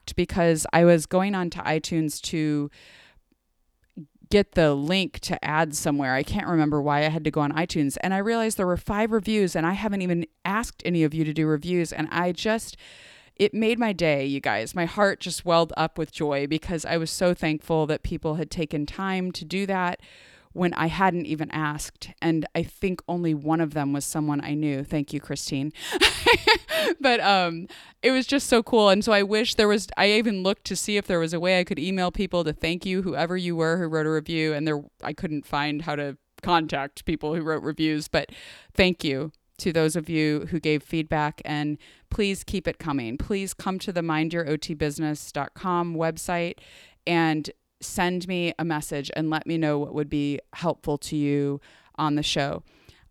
because I was going on to iTunes to get the link to add somewhere. I can't remember why I had to go on iTunes. And I realized there were five reviews, and I haven't even asked any of you to do reviews. And I just, it made my day, you guys. My heart just welled up with joy because I was so thankful that people had taken time to do that. When I hadn't even asked, and I think only one of them was someone I knew. Thank you, Christine. but um, it was just so cool, and so I wish there was. I even looked to see if there was a way I could email people to thank you, whoever you were who wrote a review, and there I couldn't find how to contact people who wrote reviews. But thank you to those of you who gave feedback, and please keep it coming. Please come to the mindyourotbusiness.com website, and. Send me a message and let me know what would be helpful to you on the show.